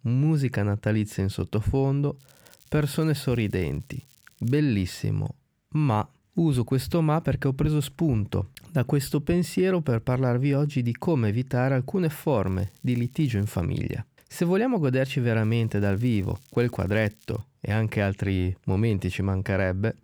musica natalizia in sottofondo, persone sorridenti. Bellissimo, ma uso questo ma perché ho preso spunto da questo pensiero per parlarvi oggi di come evitare alcune forme di litigio in famiglia. Se vogliamo goderci veramente dal vivo quel quadretto e anche altri momenti ci mancherebbe,